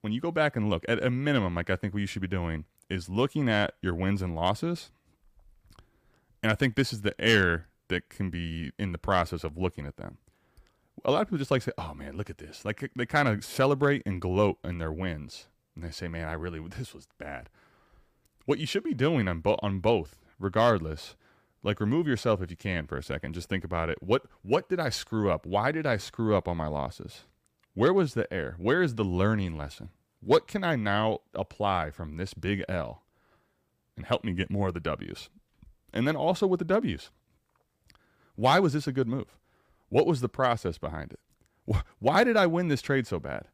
when you go back and look at a minimum like i think what you should be doing is looking at your wins and losses and i think this is the error that can be in the process of looking at them a lot of people just like say, oh man, look at this. Like they kind of celebrate and gloat in their wins. And they say, man, I really, this was bad. What you should be doing on both, regardless, like remove yourself if you can for a second. Just think about it. What, what did I screw up? Why did I screw up on my losses? Where was the error? Where is the learning lesson? What can I now apply from this big L and help me get more of the W's? And then also with the W's, why was this a good move? What was the process behind it? Why did I win this trade so bad?